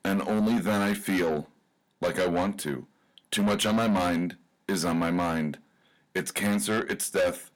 and only then I feel like I want to. Too much on my mind is on my mind. It's cancer, it's death,